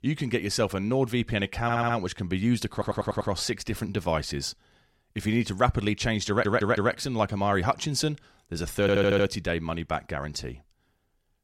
you can get yourself a NordVPN account which can be used across six different devices. If you need to rapidly change direction like Amari Hutchinson, there's a 30 day money back guarantee.